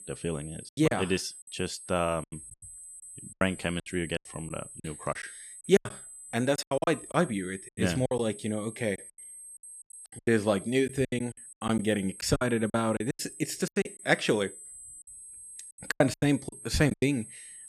the feeling is. Yeah. It is just um Brain chemistry you get from the new crush, yeah, and that's how I I view it. It's yeah. more like you know, okay, there's like new thing I'm getting excited about it. It's it's the same actually, kind of same same thing